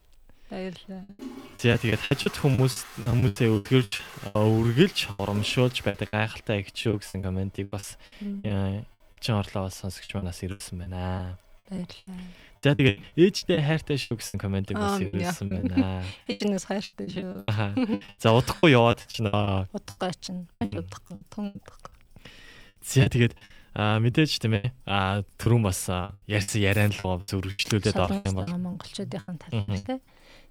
Аа. Зияатигад хажууд хүмүүст хүмүүсийг үлгэрч, өргөлж, урамшуулж байдаг гайхалтай х гэж чүү гэсэн комментийг бас ичин орлоо болсон сонсогч манаас ирүүлсэн байна аа. Тийм. За тийгэд ээжтэй хайртай шүү гэсэн комментийг бас ирүүлсэн байна. Аа мэдээж. Би ч нэг хайртай шүү. Аа. За удахгүй яваад чинь аа. Удахгүй очих нь. Маш удахгүй. Тон удах. Тийм. За тийгэд аа мэдээж тийм ээ. Аа түр уу масса ер зө яран л уу бас өргөчлөөд авах юм бол. Монголчуудын хаалттай.